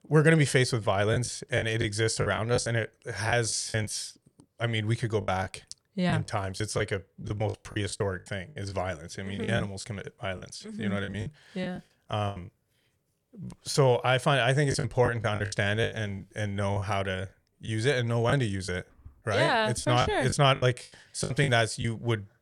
We're gonna be faced with violence, and it exists around us, and it has since. I mean, we could go back yeah In times it's like a the most prehistoric thing is violence I mean mm-hmm. animals commit violence, mm-hmm. you know what I mean yeah um so i find I think it's important to understand it and and know how to use it and know when to use it right yeah, it's for not sure. it's not like something that's you would